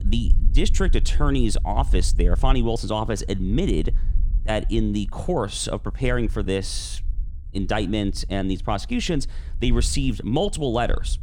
The district attorney's office there, Fonnie Willis's office, admitted that in the course of preparing for this. Indictments and these prosecutions, they received multiple letters